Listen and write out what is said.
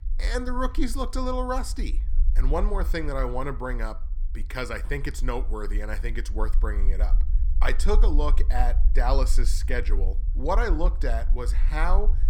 and the rookies looked a little rusty. And one more thing that I want to bring up because I think it's noteworthy and I think it's worth bringing it up. I took a look at Dallas's schedule. What I looked at was how